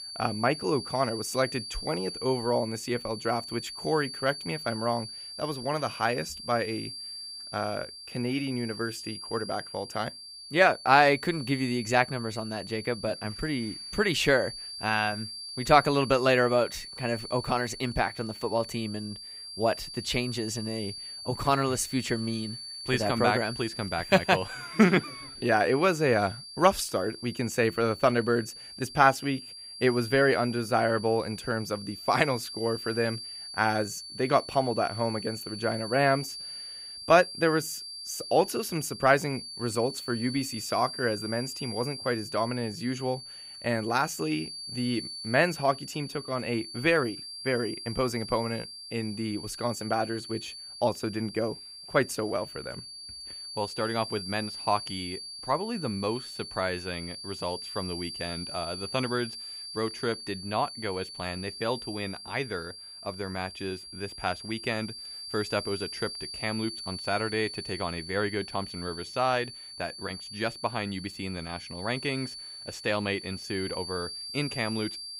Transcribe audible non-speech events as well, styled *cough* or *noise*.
Uh, Michael O'Connor was selected 20th overall in the CFL draft. Which Corey, correct me if I'm wrong, that was one of the highest by a uh, Canadian university quarterback of all time. Yeah, I couldn't give you the exact numbers on that, Jacob, but I'm pretty pretty sure. Um, we talk a little bit later about kind of O'Connor's impact on the football team and what the changes in a O'Connorless future mean. Please to that come program. back. Please come back, Michael. *laughs* *laughs* yeah, it was a uh, rough start we can say for the Thunderbirds this past week it was very undesirable in terms of the final score for them as they got pummeled at home against the regina rams. but there was also some surprising results for ubc soccer as the men's team wasn't quite as dominant as usual. and lastly, the men's hockey team took on a very, very imposing opponent in the wisconsin badgers, which also didn't go quite so well for them. well, starting off with men's hockey, probably the most surprising results from the weekend, uh, the thunderbirds. Road trip did not go as planned. They failed to win either of their matches this past weekend. First up, it was a trip to Kamloops on Saturday to take on a very good Thompson Rivers side that ranks just behind UBC in the national rankings. A stalemate ensued over in Kamloops